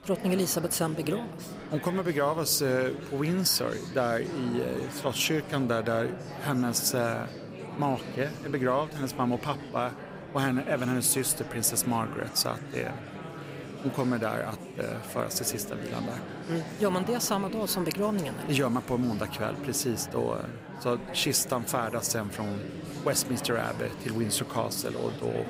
drottning Elisabeth sen begravas? Hon kommer att begravas på Windsor, där i slottkyrkan där, där hennes make är begravd, hennes mamma och pappa och henne, även hennes syster, prinsess Margaret. så att det hon kommer där att eh, föras till sista vilan där. Mm. Gör man det samma dag som begravningen? Eller? Det gör man på måndag kväll, precis då. Så kistan färdas sen från Westminster Abbey till Windsor Castle och då